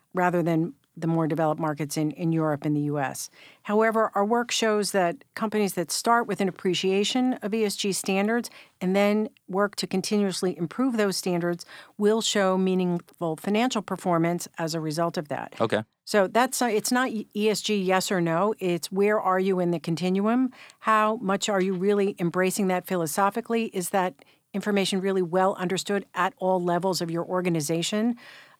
rather than the more developed markets in, in europe and the us however our work shows that companies that start with an appreciation of esg standards and then work to continuously improve those standards will show meaningful financial performance as a result of that okay so that's uh, it's not esg yes or no it's where are you in the continuum how much are you really embracing that philosophically is that information really well understood at all levels of your organization